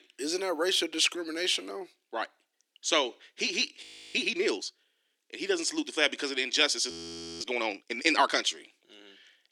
Isn't that racial discrimination though? Right. So he he he he kneels and he doesn't salute the flag because of injustice is going on in in our country. Mm-hmm.